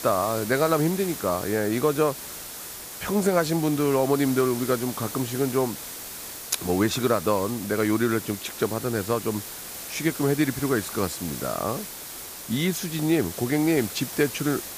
내가 하려면 힘드니까. 예. 이거저 평생 하신 분들 어머님들 우리가 좀 가끔씩은 좀뭐 외식을 하던 내가 요리를 좀 직접 하던 해서 좀 쉬게끔 해드릴 필요가 있을 것 같습니다. 이수진님 고객님 집 대출을